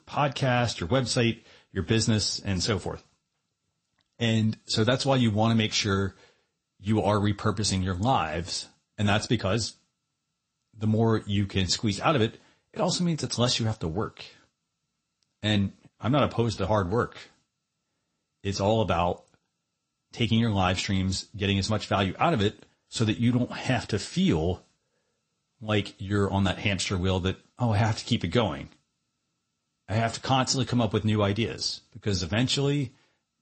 podcast, your website, your business, and so forth. And so that's why you want to make sure you are repurposing your lives. And that's because the more you can squeeze out of it, it also means it's less you have to work. And I'm not opposed to hard work, it's all about taking your live streams getting as much value out of it so that you don't have to feel like you're on that hamster wheel that oh i have to keep it going i have to constantly come up with new ideas because eventually